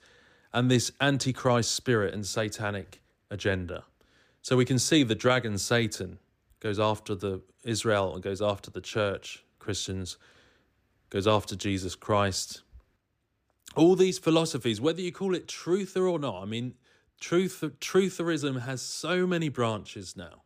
and this antichrist spirit and satanic agenda. So we can see the dragon, Satan. Goes after the Israel and goes after the church, Christians goes after Jesus Christ. All these philosophies, whether you call it truther or not, I mean, truther, trutherism has so many branches now.